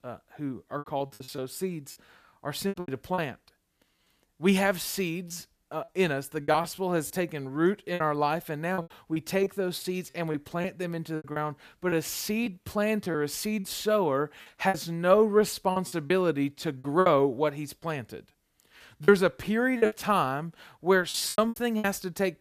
who are called to sow seeds are simply to plant. We have seeds. Uh, in us the gospel has taken root in our life and now we take those seeds and we plant them into the ground but a seed planter a seed sower has no responsibility to grow what he's planted there's a period of time where something has to take